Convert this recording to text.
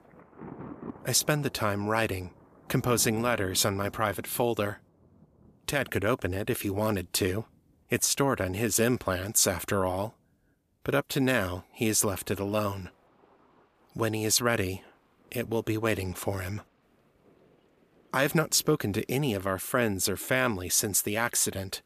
I spend the time writing, composing letters on my private folder. Tad could open it if he wanted to. It's stored on his implants, after all. But up to now, he has left it alone. When he is ready, it will be waiting for him. I have not spoken to any of our friends or family since the accident.